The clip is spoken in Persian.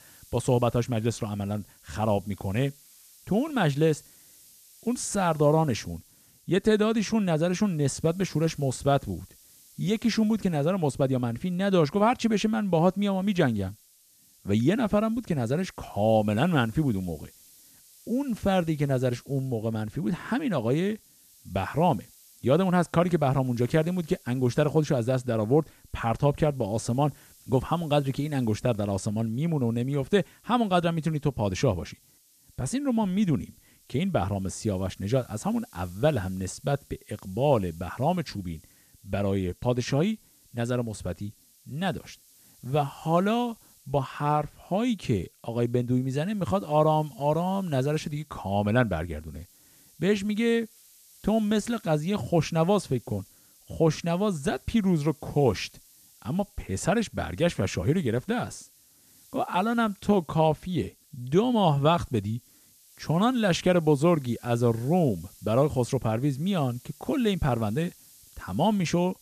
با صحبتاش مجلس رو عملا خراب میکنه تو اون مجلس اون سردارانشون یه تعدادیشون نظرشون نسبت به شورش مثبت بود یکیشون بود که نظر مثبت یا منفی هرچی بشه من باهات میام و میجنگم و یه نفرم بود که نظرش کاملا منفی بود اون موقع اون فردی که نظرش اون موقع منفی بود همین آقای بهرامه یادمون هست کاری که بحرام اونجا کرده بود که انگشتر خودش رو از دست در آورد پرتاب کرد با آسمان گفت همون قدری که این انگشتر در آسمان میمون و نمیفته همون قدرم هم میتونی تو پادشاه باشی پس این رو ما میدونیم که این بهرام سیاوش نژاد از همون اول هم نسبت به اقبال بهرام چوبین برای پادشاهی نظر مثبتی نداشت و حالا با حرف هایی که آقای بندوی میزنه میخواد آرام آرام نظرش دیگه کاملا برگردونه بهش میگه تو مثل قضیه خوشنواز فکر کن خوشنواز زد پیروز رو کشت اما پسرش برگشت و شاهی رو گرفته است گوه الانم تو کافیه دو ماه وقت بدی چنان لشکر بزرگی از روم برای خسرو پرویز میان که کل این پرونده تمام میشه و